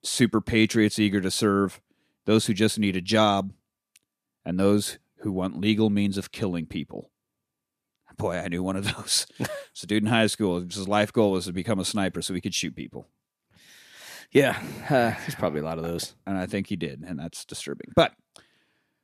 super patriots eager to serve, those who just need a job, and those who want legal means of killing people boy i knew one of those it's a dude in high school his life goal was to become a sniper so he could shoot people yeah uh, there's probably a lot of those and i think he did and that's disturbing but